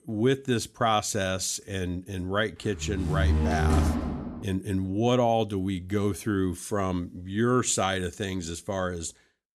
with this process and and right kitchen, right bath, and and what all do we go through from your side of things as far as